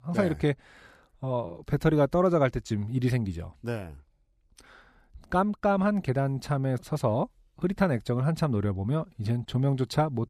항상 네. 이렇게, 어, 배터리가 떨어져갈 때쯤 일이 생기죠. 네. 깜깜한 계단참에 서서 흐릿한 액정을 한참 노려보며 이젠 조명조차